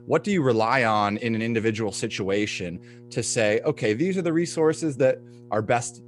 what do you rely on in an individual situation to say okay these are the resources that are best